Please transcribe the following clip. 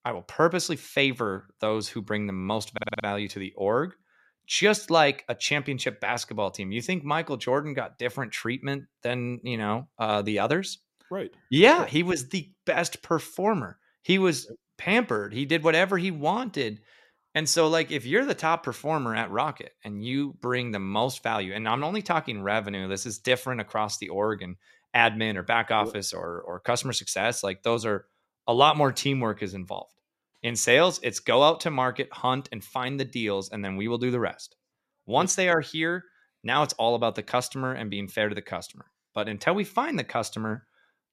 i will purposely favor those who bring the most value to the org just like a championship basketball team you think michael jordan got different treatment than you know uh the others right yeah right. he was the best performer he was right. pampered he did whatever he wanted and so like if you're the top performer at rocket and you bring the most value and i'm only talking revenue this is different across the oregon admin or back office right. or or customer success like those are a lot more teamwork is involved in sales it's go out to market hunt and find the deals and then we will do the rest once they are here now it's all about the customer and being fair to the customer but until we find the customer